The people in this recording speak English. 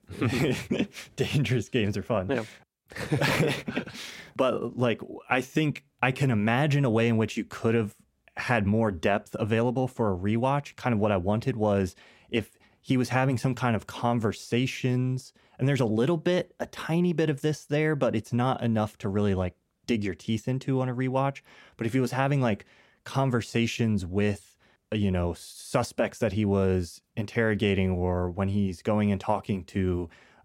dangerous games are fun yeah. but like i think i can imagine a way in which you could have had more depth available for a rewatch. Kind of what I wanted was if he was having some kind of conversations, and there's a little bit, a tiny bit of this there, but it's not enough to really like dig your teeth into on a rewatch. But if he was having like conversations with, you know, suspects that he was interrogating, or when he's going and talking to